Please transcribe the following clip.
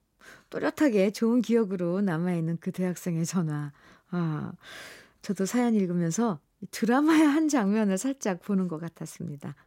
또렷하게 좋은 기억으로 남아 있는 그 대학생의 전화. 아, 저도 사연 읽으면서 드라마의 한 장면을 살짝 보는 것 같았습니다.